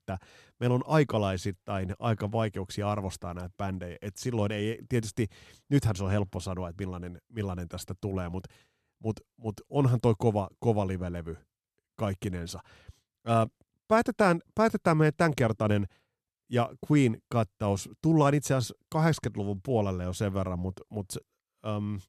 meillä on aikalaisittain aika vaikeuksia arvostaa näitä bändejä. Et silloin ei tietysti, nythän se on helppo sanoa, että millainen, millainen tästä tulee, mutta mut, mut onhan toi kova, kova livelevy kaikkinensa. Äh, päätetään, päätetään meidän tämänkertainen. Ja Queen-kattaus, tullaan itse asiassa 80-luvun puolelle jo sen verran, mutta mut, um,